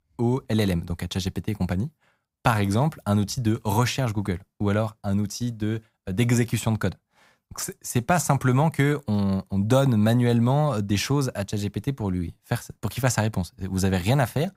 au LLM, donc à ChatGPT et compagnie. Par exemple, un outil de recherche Google, ou alors un outil de, d'exécution de code c'est ce pas simplement que on, on donne manuellement des choses à ChatGPT pour, pour qu'il fasse sa réponse. Vous n'avez rien à faire